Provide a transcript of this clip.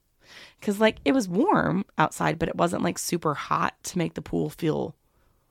like it was warm outside, but it wasn't like super hot to make the pool feel